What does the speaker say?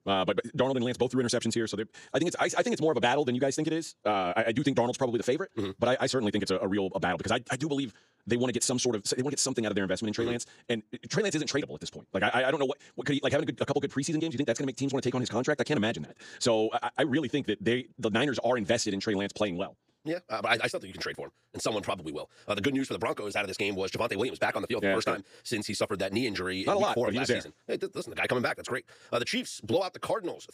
but, but Darnold and Lance both threw interceptions here, so I think it's I, I think it's more of a battle than you guys think it is. Uh, I, I do think Darnold's probably the favorite, mm-hmm. but I, I certainly think it's a, a real a battle because I, I do believe. They want to get some sort of. They want to get something out of their investment in Trey mm-hmm. Lance, and Trey Lance isn't tradable at this point. Like I, I, I don't know what, what. Could he like having a good, a couple good preseason games? You think that's going to make teams want to take on his contract? I can't imagine that. So I, I really think that they, the Niners, are invested in Trey Lance playing well. Yeah, uh, but I, I still think you can trade for him. And someone probably will. Uh, the good news for the Broncos out of this game was Javante Williams back on the field for yeah, the first time since he suffered that knee injury. In Not a lot, four of but he was there. Hey, th- listen, the guy coming back—that's great. Uh, the Chiefs blow out the Cardinals,